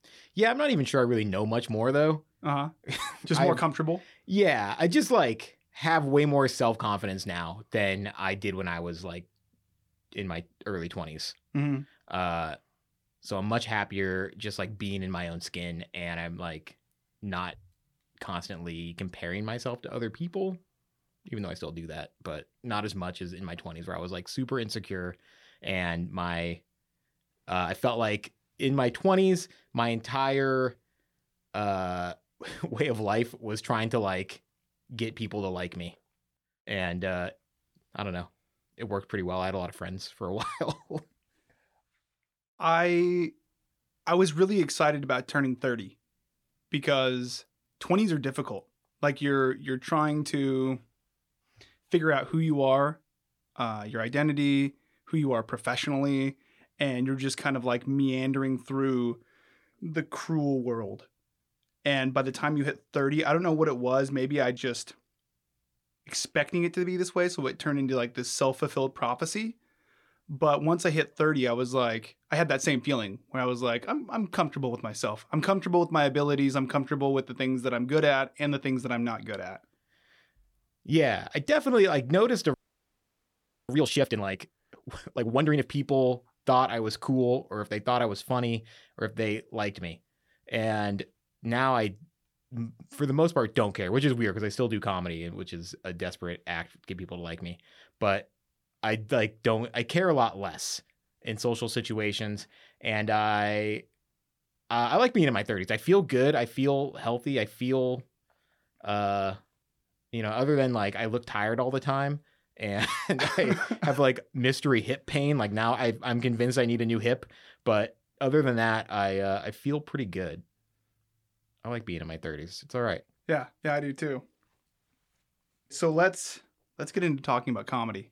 yeah, I'm not even sure I really know much more though. Uh huh. Just more am, comfortable. Yeah, I just like have way more self confidence now than I did when I was like in my early 20s. Mm-hmm. Uh, so I'm much happier just like being in my own skin, and I'm like not constantly comparing myself to other people. Even though I still do that, but not as much as in my 20s, where I was like super insecure and my uh, I felt like. In my 20s, my entire uh, way of life was trying to like get people to like me. And uh, I don't know, it worked pretty well. I had a lot of friends for a while. I, I was really excited about turning 30 because 20s are difficult. Like you're you're trying to figure out who you are, uh, your identity, who you are professionally, and you're just kind of like meandering through the cruel world. And by the time you hit 30, I don't know what it was, maybe I just expecting it to be this way, so it turned into like this self-fulfilled prophecy. But once I hit 30, I was like, I had that same feeling where I was like, I'm I'm comfortable with myself. I'm comfortable with my abilities. I'm comfortable with the things that I'm good at and the things that I'm not good at. Yeah, I definitely like noticed a real shift in like like wondering if people thought i was cool or if they thought i was funny or if they liked me and now i for the most part don't care which is weird because i still do comedy which is a desperate act to get people to like me but i like don't i care a lot less in social situations and i uh, i like being in my 30s i feel good i feel healthy i feel uh you know other than like i look tired all the time and I have like mystery hip pain, like now I've, I'm convinced I need a new hip, but other than that i uh, I feel pretty good. I like being in my thirties. It's all right. yeah, yeah, I do too. so let's let's get into talking about comedy.